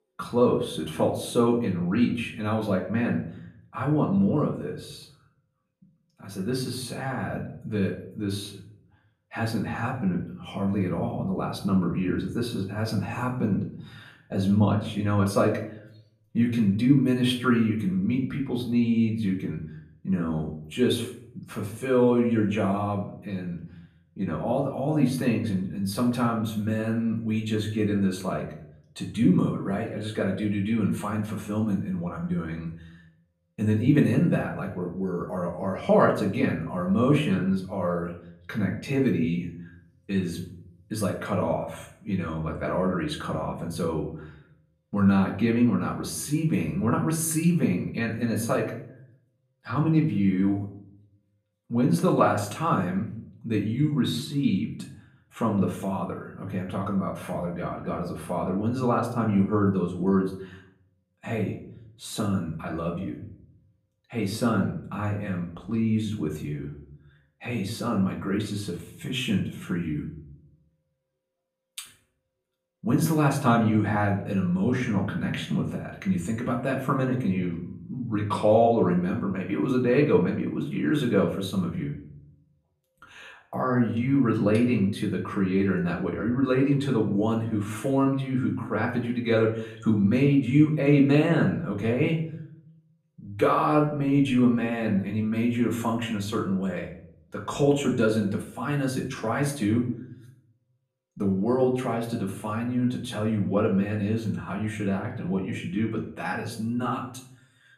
close it felt so in reach and i was like man i want more of this i said this is sad that this hasn't happened hardly at all in the last number of years that this is, hasn't happened as much you know it's like you can do ministry. You can meet people's needs. You can, you know, just f- fulfill your job, and you know all the, all these things. And and sometimes men, we just get in this like to do mode, right? I just got to do do do and find fulfillment in what I'm doing. And then even in that, like, we're we're our our hearts again, our emotions, our connectivity is is like cut off. You know, like that artery is cut off, and so we're not giving we're not receiving we're not receiving and and it's like how many of you when's the last time that you received from the father okay i'm talking about father god god is a father when's the last time you heard those words hey son i love you hey son i am pleased with you hey son my grace is sufficient for you When's the last time you had an emotional connection with that? Can you think about that for a minute? Can you recall or remember? Maybe it was a day ago. Maybe it was years ago for some of you. Are you relating to the creator in that way? Are you relating to the one who formed you, who crafted you together, who made you a man? Okay. God made you a man and he made you to function a certain way. The culture doesn't define us, it tries to. The world tries to define you and to tell you what a man is and how you should act and what you should do, but that is not